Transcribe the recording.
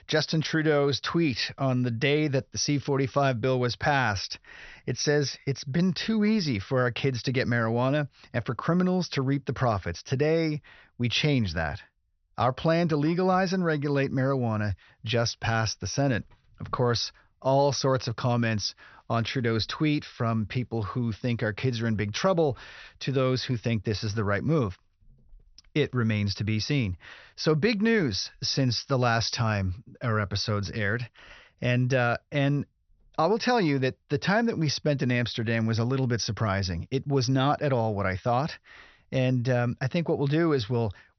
Justin Trudeau's tweet on the day that the C forty five bill was passed. It says, "It's been too easy for our kids to get marijuana and for criminals to reap the profits. Today we change that. Our plan to legalize and regulate marijuana just passed the Senate." Of course, all sorts of comments on Trudeau's tweet from people who think our kids are in big trouble to those who think this is the right move. It remains to be seen. So, big news since the last time our episodes aired. And, uh, and I will tell you that the time that we spent in Amsterdam was a little bit surprising. It was not at all what I thought. And um, I think what we'll do is we'll